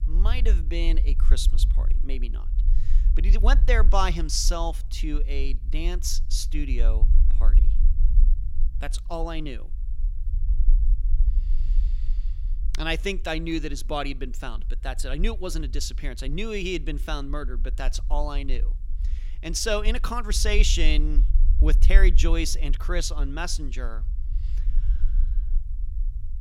might have been a Christmas party. Maybe not. But he went there by himself to a dance studio party. That's all I knew. And I think I knew that his body had been found, but that's it. I knew it wasn't a disappearance. I knew he had been found murdered, but that's all I knew. And so, in a conversation with Terry Joyce and Chris on Messenger,